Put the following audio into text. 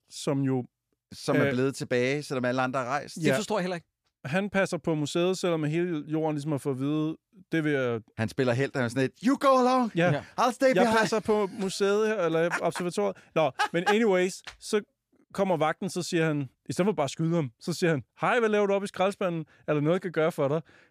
som jo... Som er øh, blevet tilbage, så der er alle andre er rejst. Ja. Det forstår jeg heller ikke. Han passer på museet, selvom hele jorden ligesom har fået at vide, det vil Han spiller helt, han er sådan et, you go along, ja. I'll stay Jeg passer på museet her, eller observatoriet. Nå, men anyways, så kommer vagten, så siger han, i stedet for bare at skyde ham, så siger han, hej, hvad laver du op i skraldspanden? Er der noget, jeg kan gøre for dig?